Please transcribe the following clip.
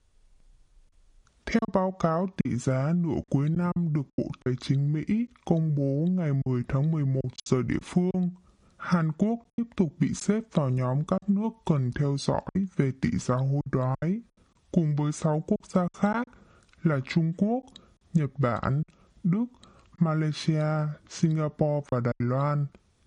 Theo báo cáo tỷ giá nửa cuối năm được Bộ Tài chính Mỹ công bố ngày 10 tháng 11 giờ địa phương, Hàn Quốc tiếp tục bị xếp vào nhóm các nước cần theo dõi về tỷ giá hối đoái cùng với 6 quốc gia khác là Trung Quốc, Nhật Bản, Đức, Malaysia, Singapore và Đài Loan.